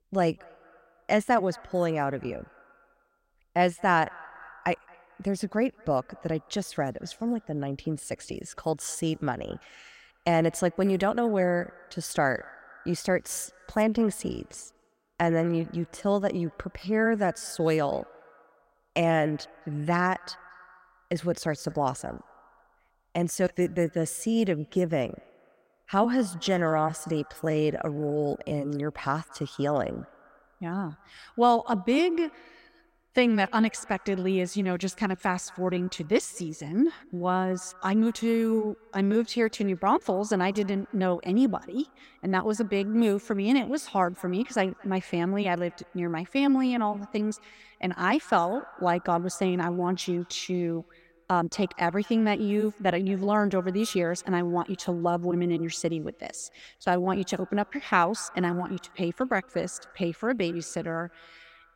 like as that was pulling out of you as that there's a great book that I just read. It was from like the 1960s called Seed Money. And it's like when you don't know where to start, you start planting seeds. And then you you till that you prepare that soil and that is what starts to blossom. And so the the, the seed of giving. How has generosity played a role in your path to healing? Yeah. Well, a big thing that unexpectedly is you know just kind of fast forwarding to this season was i moved to i moved here to new Braunfels and i didn't know anybody and that was a big move for me and it was hard for me because i my family i lived near my family and all the things and i felt like god was saying i want you to um, take everything that you've that you've learned over these years and i want you to love women in your city with this so i want you to open up your house and i want you to pay for breakfast pay for a babysitter